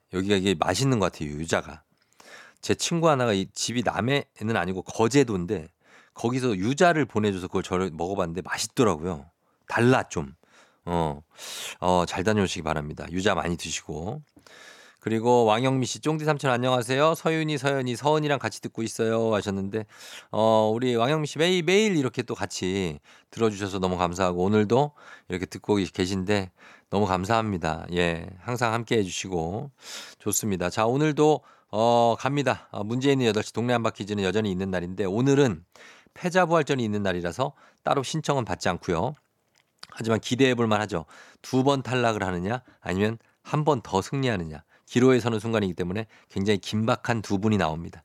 여기가 이게 맛있는 것 같아요. 유자가. 제 친구 하나가 이 집이 남해는 아니고 거제도인데 거기서 유자를 보내줘서 그걸 저를 먹어봤는데 맛있더라고요. 달라 좀. 어, 어잘 다녀오시기 바랍니다. 유자 많이 드시고. 그리고 왕영미 씨, 쫑디 삼촌 안녕하세요. 서윤희, 서연희 서은이랑 같이 듣고 있어요. 하셨는데, 어, 우리 왕영미 씨 매일매일 매일 이렇게 또 같이 들어주셔서 너무 감사하고, 오늘도 이렇게 듣고 계신데 너무 감사합니다. 예, 항상 함께 해주시고, 좋습니다. 자, 오늘도, 어, 갑니다. 문제 있는 8시 동네 한바퀴즈는 여전히 있는 날인데, 오늘은 패자부활전이 있는 날이라서 따로 신청은 받지 않고요. 하지만 기대해 볼만 하죠. 두번 탈락을 하느냐, 아니면 한번더 승리하느냐. 기로에 서는 순간이기 때문에 굉장히 긴박한 두 분이 나옵니다.